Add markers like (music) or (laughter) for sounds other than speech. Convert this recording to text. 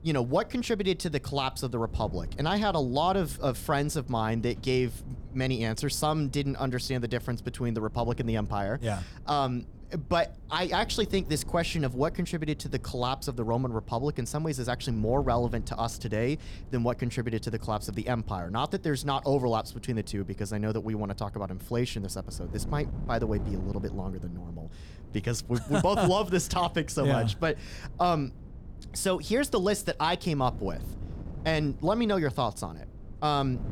You know, what contributed to the collapse of the Republic? And I had a lot of, of friends of mine that gave many answers. Some didn't understand the difference between the Republic and the Empire. Yeah. Um, but I actually think this question of what contributed to the collapse of the Roman Republic in some ways is actually more relevant to us today than what contributed to the collapse of the Empire. Not that there's not overlaps between the two, because I know that we want to talk about inflation this episode. This might, by the way, be a little bit longer than normal because we, we both (laughs) love this topic so yeah. much. But, um, so here's the list that I came up with, and let me know your thoughts on it. Um,